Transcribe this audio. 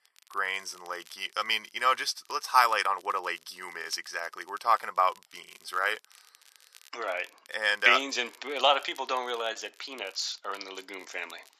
Grains and legumes. I mean, you know, just let's highlight on what a legume is exactly. We're talking about beans, right? Right. And beans, uh, and a lot of people don't realize that peanuts are in the legume family.